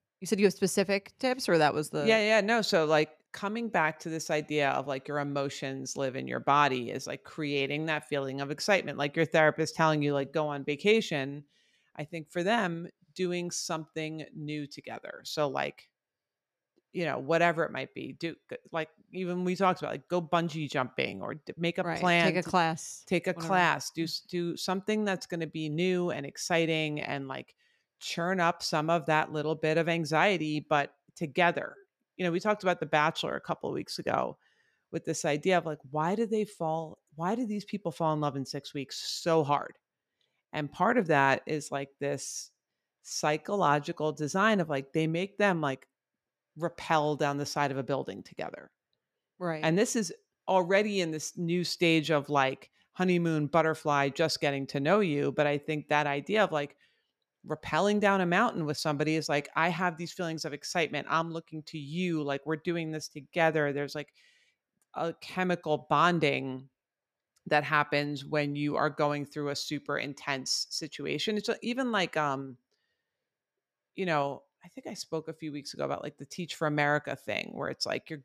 You said you have specific tips, or that was the yeah yeah no. So like coming back to this idea of like your emotions live in your body is like creating that feeling of excitement. Like your therapist telling you like go on vacation. I think for them, doing something new together. So like, you know, whatever it might be, do like even we talked about like go bungee jumping or make a plan, take a class, take a class, do do something that's going to be new and exciting and like. Churn up some of that little bit of anxiety, but together. You know, we talked about The Bachelor a couple of weeks ago with this idea of like, why do they fall? Why do these people fall in love in six weeks so hard? And part of that is like this psychological design of like, they make them like repel down the side of a building together. Right. And this is already in this new stage of like honeymoon butterfly just getting to know you. But I think that idea of like, repelling down a mountain with somebody is like I have these feelings of excitement. I'm looking to you, like we're doing this together. There's like a chemical bonding that happens when you are going through a super intense situation. It's like, even like, um you know, I think I spoke a few weeks ago about like the Teach for America thing, where it's like you're